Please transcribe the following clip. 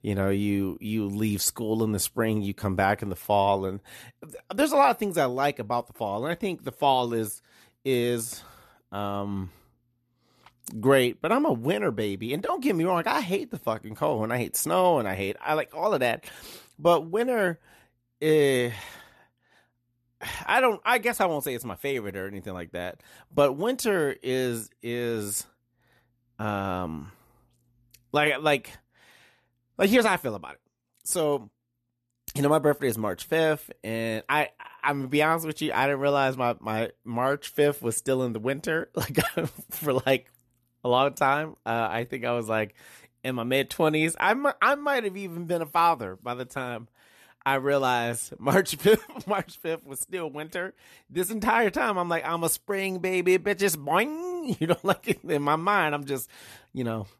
You know, you you leave school in the spring. You come back in the fall, and there's a lot of things I like about the fall. And I think the fall is is um, great. But I'm a winter baby, and don't get me wrong, like, I hate the fucking cold, and I hate snow, and I hate I like all of that. But winter, eh, I don't. I guess I won't say it's my favorite or anything like that. But winter is is um like like. Like, here's how i feel about it so you know my birthday is march 5th and I, I i'm gonna be honest with you i didn't realize my my march 5th was still in the winter like for like a long time uh, i think i was like in my mid-20s i, I might have even been a father by the time i realized march 5th, march 5th was still winter this entire time i'm like i'm a spring baby Bitches, boing. You you know like in my mind i'm just you know